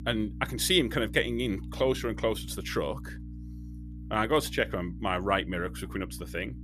and i can see him kind of getting in closer and closer to the truck and I go to check on my, my right mirror because we're coming up to the thing.